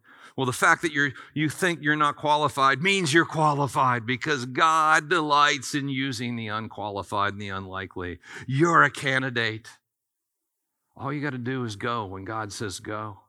Well, the fact that you you think you're not qualified means you're qualified because God delights in using the unqualified and the unlikely. You're a candidate. All you got to do is go when God says go.